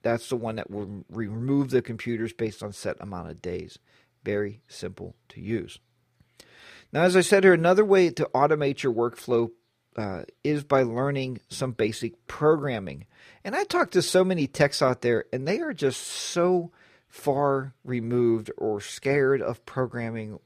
that's the one that will remove the computers based on set amount of days. Very simple to use. Now, as I said here, another way to automate your workflow uh, is by learning some basic programming and i talked to so many techs out there and they are just so far removed or scared of programming